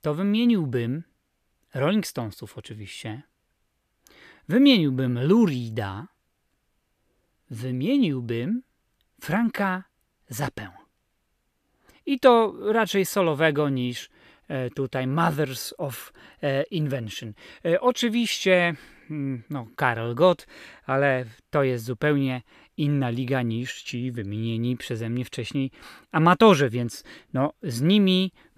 to wymieniłbym Rolling Stones'ów. Oczywiście, wymieniłbym Lurida, wymieniłbym Franka Zappę. I to raczej solowego niż tutaj Mothers of Invention. Oczywiście, no, Karl Gott, ale to jest zupełnie. Inna liga niż ci wymienieni przeze mnie wcześniej amatorzy, więc no z nimi